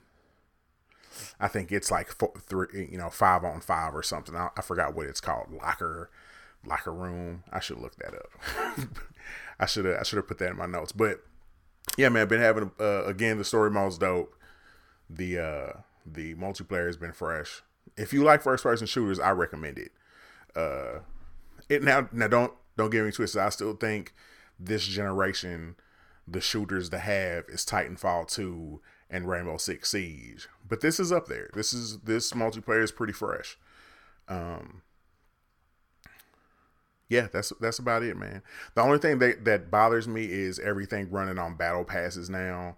I think it's like four three you know five on five or something I, I forgot what it's called locker locker room I should look that up I should have I should have put that in my notes but yeah man I've been having uh again the story most dope the uh the multiplayer has been fresh. If you like first-person shooters, I recommend it. Uh, it now, now don't don't get me twisted. I still think this generation, the shooters to have is Titanfall two and Rainbow Six Siege. But this is up there. This is this multiplayer is pretty fresh. Um, yeah, that's that's about it, man. The only thing that, that bothers me is everything running on battle passes now